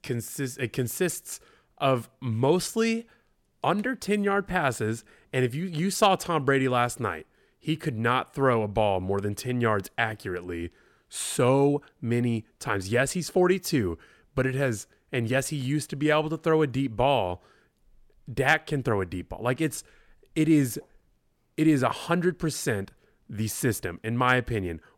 consists it consists of mostly under ten yard passes. And if you you saw Tom Brady last night, he could not throw a ball more than ten yards accurately so many times. Yes, he's forty two, but it has and yes, he used to be able to throw a deep ball. Dak can throw a deep ball like it's it is it is a hundred percent. The system, in my opinion,